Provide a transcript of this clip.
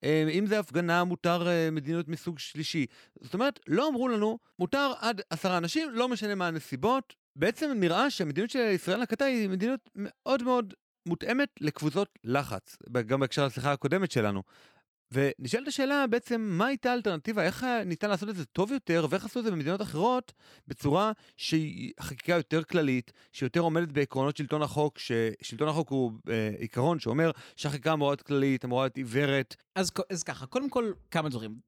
אה, אם זה הפגנה מותר אה, מדיניות מסוג שלישי. זאת אומרת, לא אמרו לנו, מותר עד עשרה אנשים, לא משנה מה הנסיבות. בעצם נראה שהמדיניות של ישראל נקטה היא מדיניות מאוד מאוד מותאמת לקבוצות לחץ, גם בהקשר לשיחה הקודמת שלנו. ונשאלת השאלה בעצם מה הייתה האלטרנטיבה, איך ניתן לעשות את זה טוב יותר ואיך עשו את זה במדינות אחרות בצורה שהיא חקיקה יותר כללית, שיותר עומדת בעקרונות שלטון החוק, ששלטון החוק הוא אה, עיקרון שאומר שהחקיקה אמור להיות כללית, אמור להיות עיוורת. אז, אז ככה, קודם כל כמה דברים.